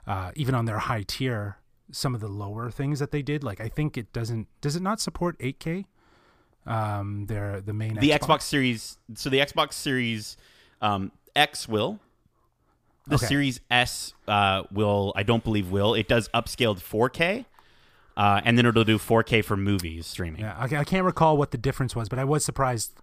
uh, even on their high tier some of the lower things that they did like i think it doesn't does it not support 8k um they the main the xbox. xbox series so the xbox series um, x will the okay. series s uh, will i don't believe will it does upscaled 4k. Uh, and then it'll do 4K for movies streaming. Yeah, I, I can't recall what the difference was, but I was surprised.